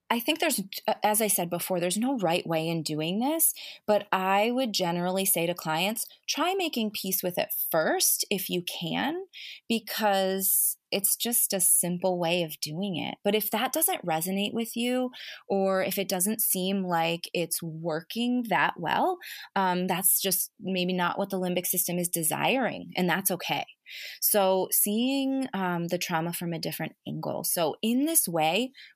I think there's, as I said before, there's no right way in doing this. But I would generally say to clients, try making peace with it first if you can, because. It's just a simple way of doing it. But if that doesn't resonate with you, or if it doesn't seem like it's working that well, um, that's just maybe not what the limbic system is desiring, and that's okay. So, seeing um, the trauma from a different angle. So, in this way,